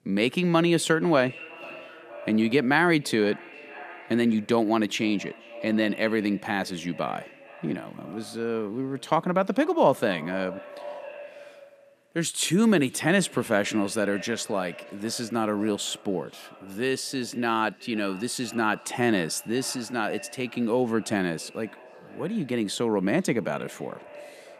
making money a certain way and you get married to it and then you don't want to change it, and then everything passes you by. You know, I was—we uh, were talking about the pickleball thing. Uh, there's too many tennis professionals that are just like, "This is not a real sport. This is not, you know, this is not tennis. This is not—it's taking over tennis. Like, what are you getting so romantic about it for?